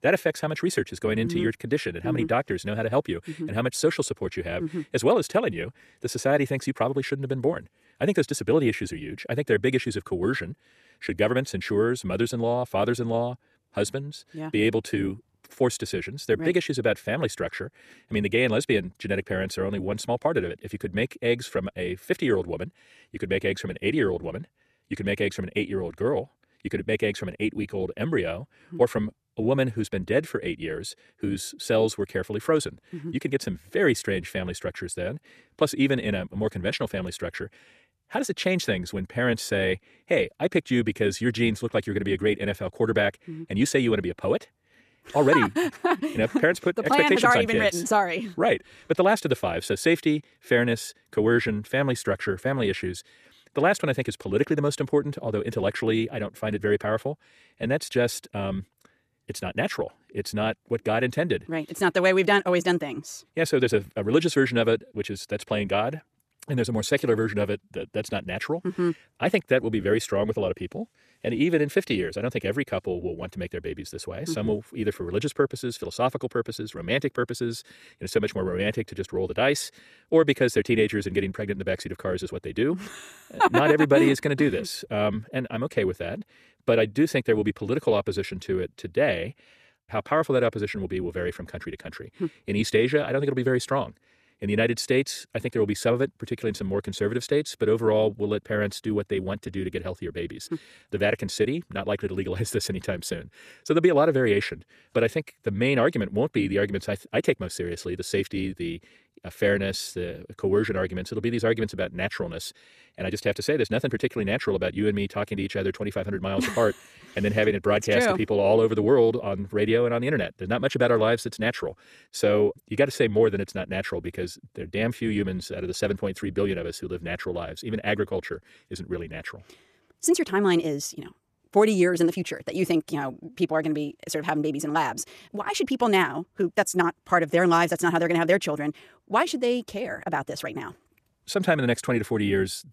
that affects how much research is going into mm-hmm. your condition and how mm-hmm. many doctors know how to help you mm-hmm. and how much social support you have, mm-hmm. as well as telling you the society thinks you probably shouldn't have been born. I think those disability issues are huge. I think there are big issues of coercion. Should governments, insurers, mothers in law, fathers in law, husbands yeah. be able to? Forced decisions. There are right. big issues about family structure. I mean, the gay and lesbian genetic parents are only one small part of it. If you could make eggs from a 50 year old woman, you could make eggs from an 80 year old woman, you could make eggs from an eight year old girl, you could make eggs from an eight week old embryo, mm-hmm. or from a woman who's been dead for eight years. Whose cells were carefully frozen? Mm-hmm. You can get some very strange family structures then. Plus, even in a, a more conventional family structure, how does it change things when parents say, "Hey, I picked you because your genes look like you're going to be a great NFL quarterback," mm-hmm. and you say you want to be a poet? Already, you know, parents put the expectations on you. The plan already been kids. written. Sorry. Right, but the last of the five: so safety, fairness coercion, family structure, family issues. The last one I think is politically the most important, although intellectually I don't find it very powerful. And that's just um, it's not natural. It's not what God intended. right. It's not the way we've done, always done things. Yeah, so there's a, a religious version of it which is that's playing God and there's a more secular version of it that that's not natural. Mm-hmm. I think that will be very strong with a lot of people. And even in 50 years, I don't think every couple will want to make their babies this way. Mm-hmm. Some will either for religious purposes, philosophical purposes, romantic purposes. You know, so much more romantic to just roll the dice, or because they're teenagers and getting pregnant in the backseat of cars is what they do. Not everybody is going to do this, um, and I'm okay with that. But I do think there will be political opposition to it today. How powerful that opposition will be will vary from country to country. Mm-hmm. In East Asia, I don't think it'll be very strong. In the United States, I think there will be some of it, particularly in some more conservative states, but overall, we'll let parents do what they want to do to get healthier babies. Mm-hmm. The Vatican City, not likely to legalize this anytime soon. So there'll be a lot of variation. But I think the main argument won't be the arguments I, th- I take most seriously the safety, the a fairness, the coercion arguments. It'll be these arguments about naturalness. And I just have to say, there's nothing particularly natural about you and me talking to each other 2,500 miles apart and then having it broadcast to people all over the world on radio and on the internet. There's not much about our lives that's natural. So you got to say more than it's not natural because there are damn few humans out of the 7.3 billion of us who live natural lives, even agriculture. Isn't really natural. Since your timeline is, you know, 40 years in the future that you think, you know, people are going to be sort of having babies in labs, why should people now who that's not part of their lives, that's not how they're going to have their children, why should they care about this right now? Sometime in the next 20 to 40 years,